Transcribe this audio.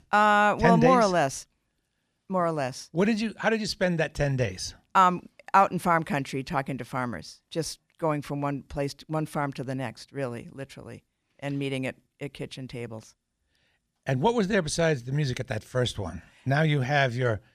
Uh, 10 well days? more or less. More or less. What did you how did you spend that ten days? Um, out in farm country talking to farmers. Just going from one place to, one farm to the next, really, literally. And meeting at, at kitchen tables. And what was there besides the music at that first one? Now you have your,